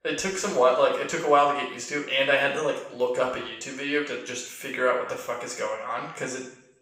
It took some while, Like, it took a while to get used to, and I had to, like, look up a YouTube video to just figure out what the fuck is going on, because it